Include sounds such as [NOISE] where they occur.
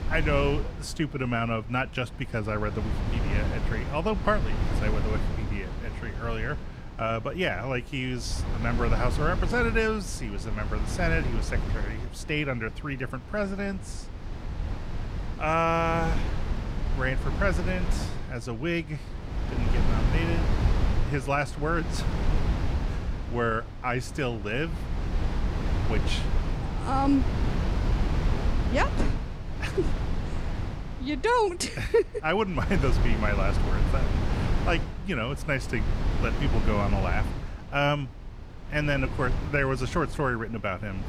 i know a stupid amount of not just because i read the wikipedia entry although partly because i read the wikipedia entry earlier uh, but yeah like he was a member of the house of representatives he was a member of the senate he was secretary of state stayed under three different presidents uh, ran for president as a whig didn't get nominated his last words were i still live which um yep [LAUGHS] you don't. [LAUGHS] I wouldn't mind those being my last words. That, like, you know, it's nice to let people go on a laugh. Um, and then, of course, there was a short story written about him